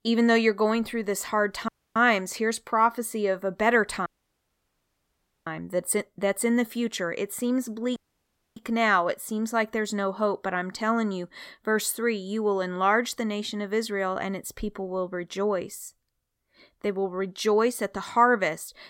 even though you're going through this hard times, here's prophecy of a better time that's that's in the future. It seems bleak now. It seems like there's no hope, but I'm telling you, verse three, you will enlarge the nation of Israel, and its people will rejoice. They will rejoice at the harvest.